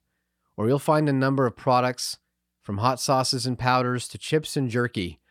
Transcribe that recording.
Or you'll find a number of products from hot sauces and powders to chips and jerky.